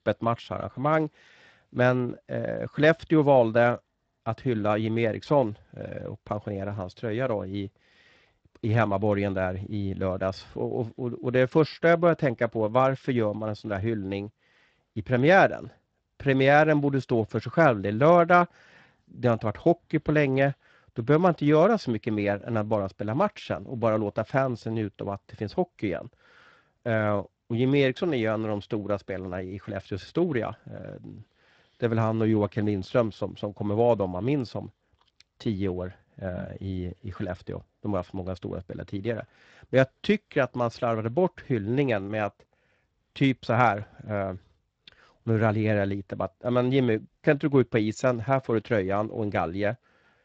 ett matcharrangemang. Men eh, Skellefteå valde att hylla Jim Eriksson eh, och pensionera hans tröja då i i hemmaborgen där i lördags. Och, och, och det första jag börjar tänka på varför gör man en sån där hyllning i premiären? Premiären borde stå för sig själv. Det är lördag, det har inte varit hockey på länge. Då behöver man inte göra så mycket mer än att bara spela matchen och bara låta fansen njuta av att det finns hockey igen. Och Jim Eriksson är ju en av de stora spelarna i Skellefteås historia. Det är väl han och Joakim Lindström som, som kommer vara de man minns om tio år. Uh, i, i Skellefteå. De har haft många stora spelare tidigare. Men jag tycker att man slarvade bort hyllningen med att typ så här. Uh, och nu raljerar jag lite bara. Jimmy, kan inte du gå ut på isen? Här får du tröjan och en galge.